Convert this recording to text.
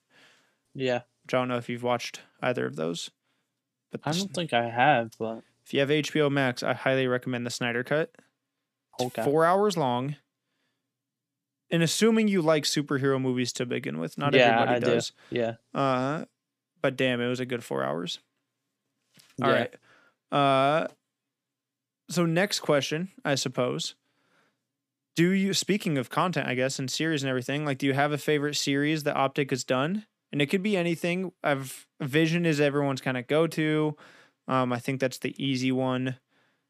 Yeah, Which I don't know if you've watched either of those. But I don't this, think I have. But if you have HBO Max, I highly recommend the Snyder cut. Okay. Four hours long, and assuming you like superhero movies to begin with, not yeah, a good, everybody I does. Do. Yeah. Uh, but damn, it was a good four hours. Yeah. All right. Uh so next question i suppose do you speaking of content i guess and series and everything like do you have a favorite series that optic has done and it could be anything i've vision is everyone's kind of go-to um, i think that's the easy one